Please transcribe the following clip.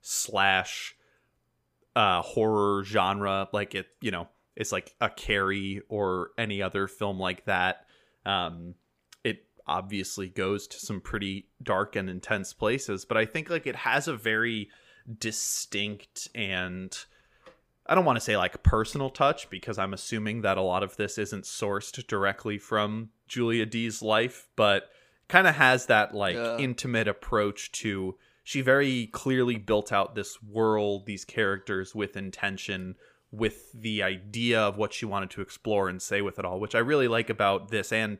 slash uh horror genre like it you know it's like a Carrie or any other film like that um it obviously goes to some pretty dark and intense places but i think like it has a very distinct and i don't want to say like personal touch because i'm assuming that a lot of this isn't sourced directly from Julia D's life but Kind of has that like yeah. intimate approach to she very clearly built out this world, these characters with intention, with the idea of what she wanted to explore and say with it all, which I really like about this and